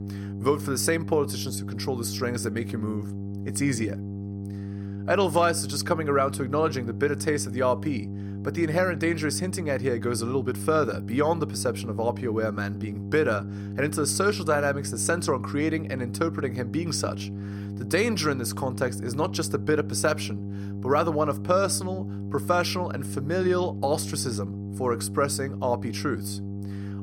Vote for the same politicians who control the strings that make you move. It's easier. Edelweiss is just coming around to acknowledging the bitter taste of the RP, but the inherent danger is hinting at here goes a little bit further, beyond the perception of RP aware man being bitter, and into the social dynamics that center on creating and interpreting him being such. The danger in this context is not just a bitter perception, but rather one of personal, professional, and familial ostracism for expressing RP truths.